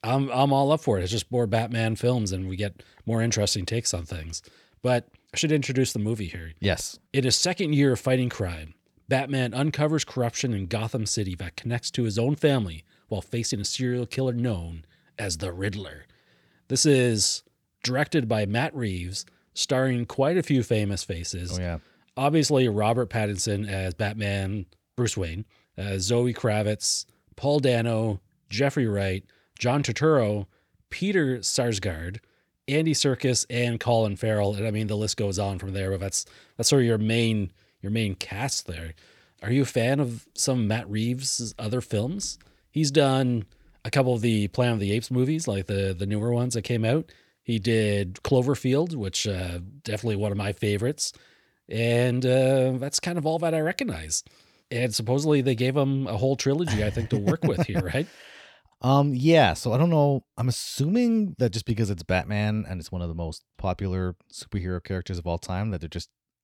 I'm, I'm all up for it. It's just more Batman films and we get more interesting takes on things. But I should introduce the movie here. Yes. In his second year of fighting crime, Batman uncovers corruption in Gotham City that connects to his own family while facing a serial killer known as the Riddler. This is directed by Matt Reeves, starring quite a few famous faces. Oh yeah, obviously Robert Pattinson as Batman, Bruce Wayne, uh, Zoe Kravitz, Paul Dano, Jeffrey Wright, John Turturro, Peter Sarsgaard, Andy Serkis, and Colin Farrell. And I mean, the list goes on from there. But that's that's sort of your main your main cast there. Are you a fan of some of Matt Reeves' other films? He's done a couple of the plan of the apes movies like the, the newer ones that came out he did cloverfield which uh, definitely one of my favorites and uh, that's kind of all that i recognize and supposedly they gave him a whole trilogy i think to work with here right um, yeah so i don't know i'm assuming that just because it's batman and it's one of the most popular superhero characters of all time that they're just